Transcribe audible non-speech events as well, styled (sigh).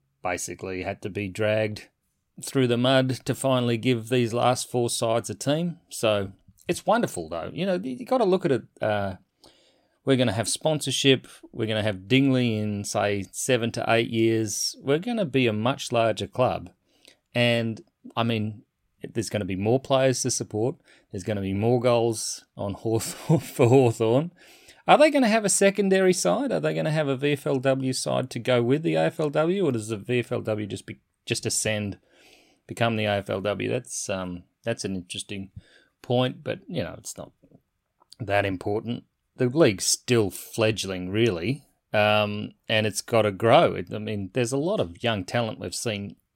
basically had to be dragged through the mud to finally give these last four sides a team. So it's wonderful though. You know you got to look at it. Uh, we're going to have sponsorship. We're going to have Dingley in, say, seven to eight years. We're going to be a much larger club. And, I mean, there's going to be more players to support. There's going to be more goals on Hawthor- (laughs) for Hawthorne. Are they going to have a secondary side? Are they going to have a VFLW side to go with the AFLW? Or does the VFLW just be- just ascend, become the AFLW? That's, um, that's an interesting point, but, you know, it's not that important. The league's still fledgling, really, um, and it's got to grow. I mean, there's a lot of young talent we've seen